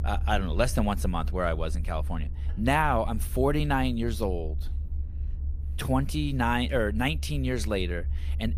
uh, I don't know, less than once a month where I was in California. Now I'm 49 years old. 29 or 19 years later. And